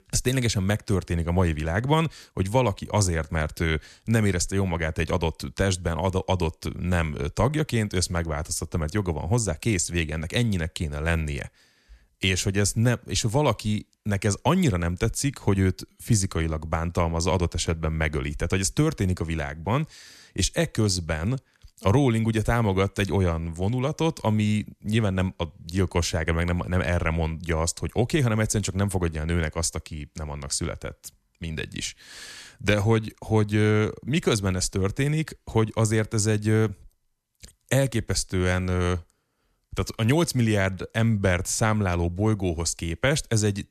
ez ténylegesen megtörténik a mai világban, hogy valaki azért, mert ő nem érezte jól magát egy adott testben, adott nem tagjaként, ő ezt megváltoztatta, mert joga van hozzá, kész, vége ennek, ennyinek kéne lennie. És hogy ez nem, és valakinek ez annyira nem tetszik, hogy őt fizikailag bántalmazza, adott esetben megölített. Hogy ez történik a világban, és eközben. A Rowling ugye támogat egy olyan vonulatot, ami nyilván nem a gyilkossága, meg nem, nem erre mondja azt, hogy oké, okay, hanem egyszerűen csak nem fogadja a nőnek azt, aki nem annak született, mindegy is. De hogy, hogy miközben ez történik, hogy azért ez egy elképesztően, tehát a 8 milliárd embert számláló bolygóhoz képest, ez egy